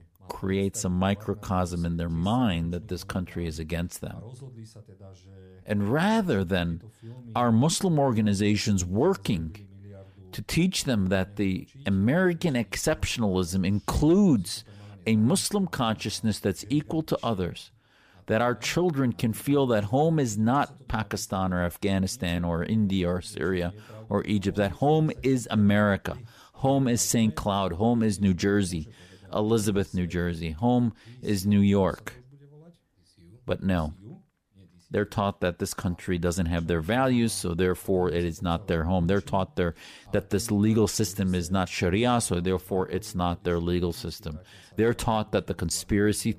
creates a microcosm in their mind that this country is against them. And rather than our Muslim organizations working to teach them that the American exceptionalism includes. A Muslim consciousness that's equal to others, that our children can feel that home is not Pakistan or Afghanistan or India or Syria or Egypt, that home is America, home is St. Cloud, home is New Jersey, Elizabeth, New Jersey, home is New York. But no. They're taught that this country doesn't have their values, so therefore it is not their home. They're taught they're, that this legal system is not Sharia, so therefore it's not their legal system. They're taught that the conspiracy